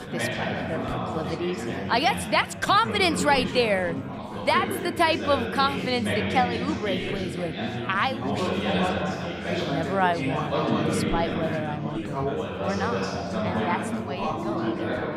despite their proclivities. I guess that's confidence right there. That's the type of confidence that Kelly Oubre plays with. I will shoot this ball whenever I want, despite whether I'm open or not. And that's the way it goes.